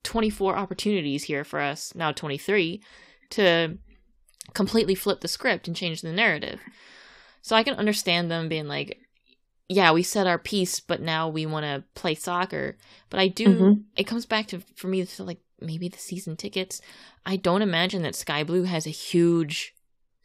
24 opportunities here for us now, 23 to completely flip the script and change the narrative. So I can understand them being like, "Yeah, we set our piece, but now we want to play soccer." But I do. Mm-hmm. It comes back to for me to like maybe the season tickets. I don't imagine that Sky Blue has a huge